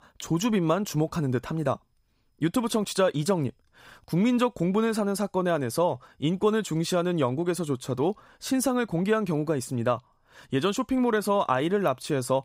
조주빈만 주목하는 듯합니다. 유튜브 청취자 이정님, 국민적 공분을 사는 사건에 안에서 인권을 중시하는 영국에서조차도 신상을 공개한 경우가 있습니다. 예전 쇼핑몰에서 아이를 납치해서